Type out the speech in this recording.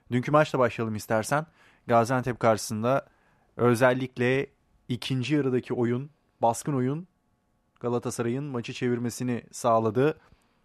Dünkü maçla başlayalım istersen. Gaziantep karşısında özellikle ikinci yarıdaki oyun, baskın oyun Galatasaray'ın maçı çevirmesini sağladı.